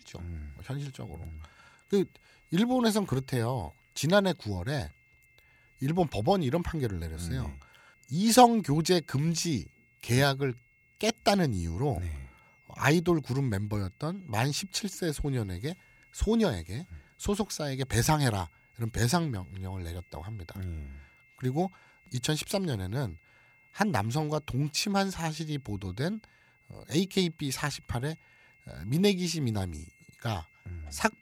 음. 현실적으로. 그 일본에서는 그렇대요. 지난해 9월에 일본 법원이 이런 판결을 내렸어요. 음. 이성 교제 금지 계약을 깼다는 이유로 네. 아이돌 그룹 멤버였던 만 17세 소년에게 소녀에게 음. 소속사에게 배상해라 이런 배상 명령을 내렸다고 합니다. 음. 그리고 2013년에는 한 남성과 동침한 사실이 보도된 AKB48의 미네기시 미나미가 음.